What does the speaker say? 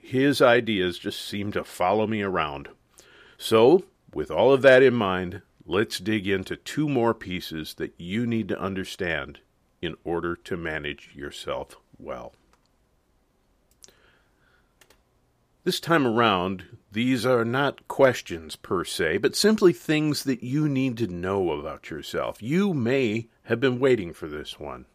his ideas just seem to follow me around. So, with all of that in mind, let's dig into two more pieces that you need to understand in order to manage yourself well. This time around, these are not questions per se, but simply things that you need to know about yourself. You may have been waiting for this one.